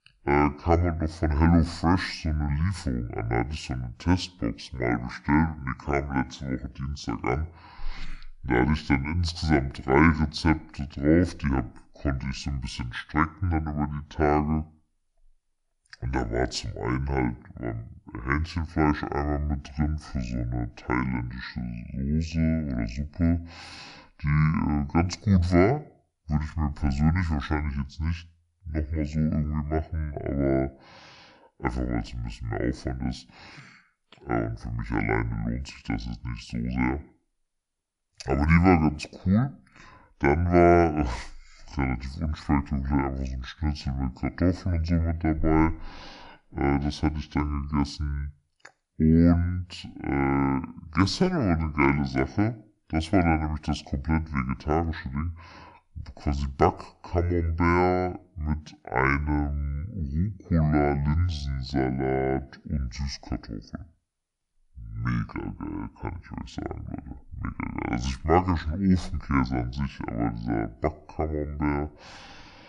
äh, kam halt noch von Hello Fresh so eine Lieferung an. Da hatte ich so eine Testbox mal bestellt und die kam letzte Woche Dienstag an. Da hatte ich dann insgesamt drei Rezepte drauf. Die hab, konnte ich so ein bisschen strecken dann über die Tage. Und da war zum einen halt Hähnchenfleisch einmal mit drin für so eine thailändische Soße oder Suppe, die äh, ganz gut war. Würde ich mir persönlich wahrscheinlich jetzt nicht nochmal so irgendwie machen, aber einfach weil es ein bisschen mehr Aufwand ist. Äh, und für mich alleine lohnt sich das jetzt nicht so sehr. Aber die war ganz cool. Dann war äh, relativ unspektakulär einfach so ein Schnitzel mit Kartoffeln und so mit dabei. Äh, das hatte ich dann gegessen. Und äh, gestern war eine geile Sache. Das war dann nämlich das komplett vegetarische Ding. Quasi Back-Camembert mit einem Rucola-Linsensalat und Süßkartoffeln. Mega geil, kann ich euch sagen, Leute. Mega geil. Also, ich mag ja schon Ofenkäse an sich, aber dieser Back-Camembert